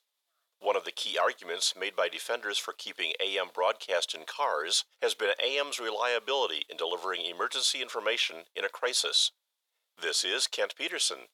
One of the key arguments made by defenders for keeping AM broadcast in cars has been AM's reliability in delivering emergency information in a crisis. This is Kent Peterson,